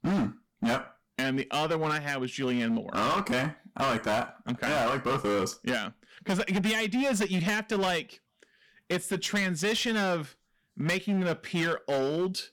Mm. Yep, and the other one I had was Julianne Moore. Oh, okay, I like that. Okay, yeah, I like both of those. Yeah, because the idea is that you have to like, it's the transition of making them appear old,